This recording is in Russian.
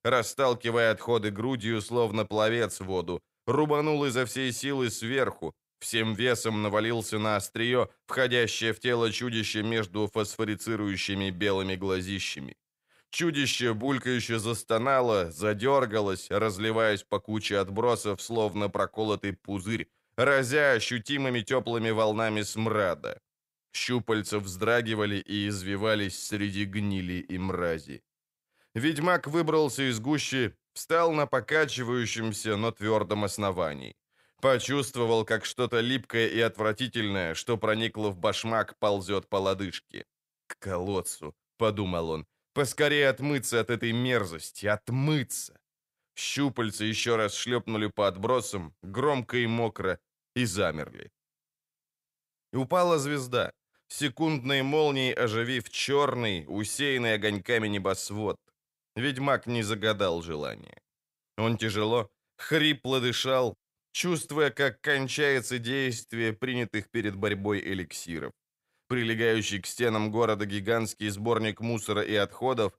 расталкивая отходы грудью, словно пловец в воду, рубанул изо всей силы сверху, всем весом навалился на острие, входящее в тело чудище между фосфорицирующими белыми глазищами. Чудище булькающе застонало, задергалось, разливаясь по куче отбросов, словно проколотый пузырь, разя ощутимыми теплыми волнами с мрада. Щупальца вздрагивали и извивались среди гнили и мрази. Ведьмак выбрался из гущи, встал на покачивающемся, но твердом основании. Почувствовал, как что-то липкое и отвратительное, что проникло в башмак, ползет по лодыжке. К колодцу, подумал он. Поскорее отмыться от этой мерзости, отмыться! Щупальцы еще раз шлепнули по отбросам, громко и мокро, и замерли. Упала звезда, секундной молнией оживив черный, усеянный огоньками небосвод. Ведьмак не загадал желания. Он тяжело, хрипло дышал, чувствуя, как кончается действие принятых перед борьбой эликсиров прилегающий к стенам города гигантский сборник мусора и отходов,